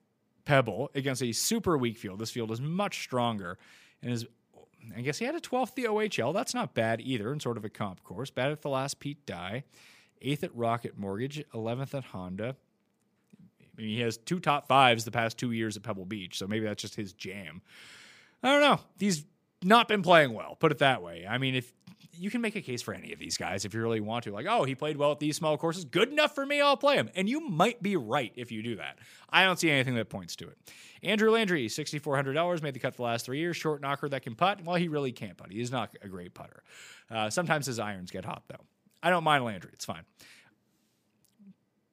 Pebble against a super weak field. This field is much stronger, and is I guess he had a twelfth the OHL. That's not bad either, and sort of a comp course. Bad at the last Pete Dye, eighth at Rocket Mortgage, eleventh at Honda. He has two top fives the past two years at Pebble Beach, so maybe that's just his jam. I don't know. He's not been playing well, put it that way. I mean, if you can make a case for any of these guys, if you really want to, like, oh, he played well at these small courses. Good enough for me. I'll play him. And you might be right if you do that. I don't see anything that points to it. Andrew Landry, sixty four hundred dollars, made the cut for the last three years. Short knocker that can putt. Well, he really can't putt. He is not a great putter. Uh, sometimes his irons get hot though. I don't mind Landry. It's fine